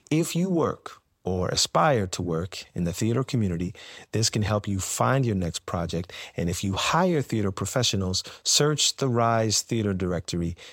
If you work or aspire to work in the theater community, this can help you find your next project. And if you hire theater professionals, search the Rise Theater directory